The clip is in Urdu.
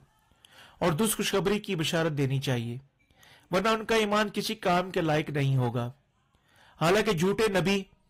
اور خوشخبری کی بشارت دینی چاہیے ورنہ ان کا ایمان کسی کام کے لائق نہیں ہوگا حالانکہ جھوٹے نبی